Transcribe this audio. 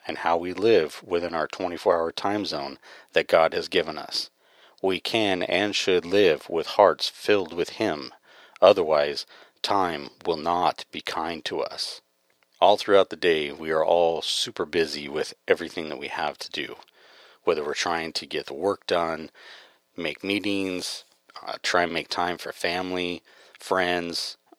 and how we live within our 24 hour time zone that God has given us. We can and should live with hearts filled with Him, otherwise, time will not be kind to us. All throughout the day, we are all super busy with everything that we have to do, whether we're trying to get the work done, make meetings, uh, try and make time for family, friends,